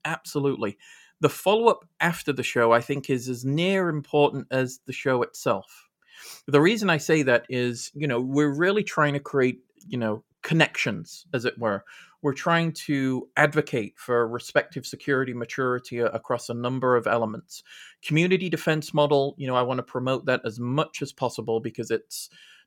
absolutely the follow up after the show I think is as near important as the show itself the reason I say that is you know we're really trying to create you know connections as it were we're trying to advocate for respective security maturity across a number of elements community defense model you know i want to promote that as much as possible because it's